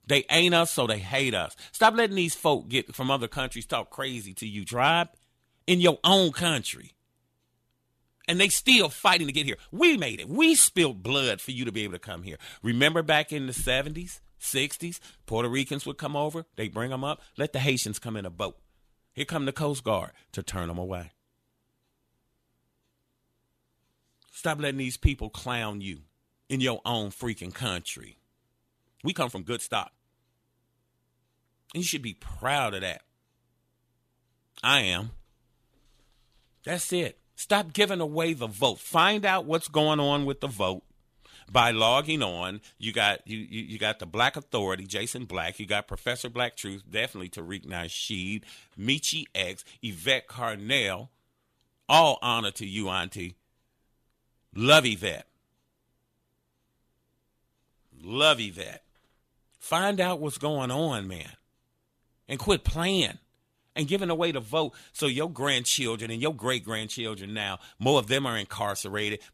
they ain't us so they hate us stop letting these folk get from other countries talk crazy to you drive in your own country and they still fighting to get here we made it we spilled blood for you to be able to come here remember back in the 70s 60s puerto ricans would come over they bring them up let the haitians come in a boat here come the Coast Guard to turn them away. Stop letting these people clown you in your own freaking country. We come from good stock. And you should be proud of that. I am. That's it. Stop giving away the vote. Find out what's going on with the vote. By logging on, you got you, you, you got the Black Authority, Jason Black, you got Professor Black Truth, definitely Tariq Nasheed, Michi X, Yvette Carnell, all honor to you, Auntie. Love Yvette. Love Yvette. Find out what's going on, man. And quit playing and giving away the vote so your grandchildren and your great-grandchildren now more of them are incarcerated